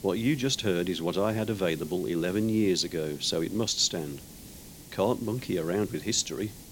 What you just heard is what I had available 11 years ago, so it must stand. Can't monkey around with history,